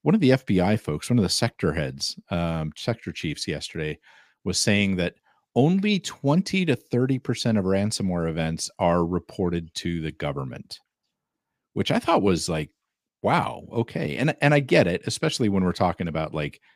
uh, one of the FBI folks, one of the sector heads, um, sector chiefs yesterday was saying that only 20 to 30 percent of ransomware events are reported to the government, which I thought was like, wow, okay, and and I get it, especially when we're talking about like.